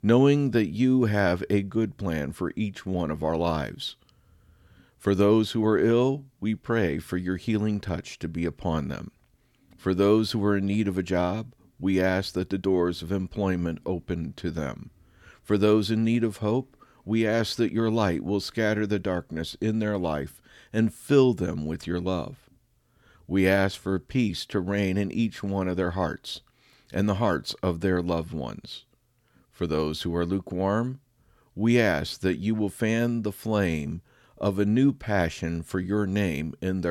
knowing that you have a good plan for each one of our lives. For those who are ill, we pray for your healing touch to be upon them. For those who are in need of a job, we ask that the doors of employment open to them. For those in need of hope, we ask that your light will scatter the darkness in their life and fill them with your love. We ask for peace to reign in each one of their hearts and the hearts of their loved ones for those who are lukewarm we ask that you will fan the flame of a new passion for your name in